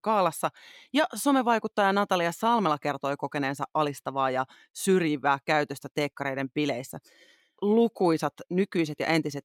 Ja somevaikuttaja Natalia Salmela kertoi kokeneensa alistavaa ja syrjivää käytöstä teekkareiden bileissä. Lukuisat nykyiset ja